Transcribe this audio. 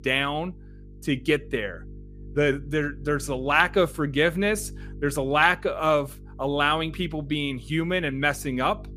down to get there. The, there. There's a lack of forgiveness. There's a lack of allowing people being human and messing up.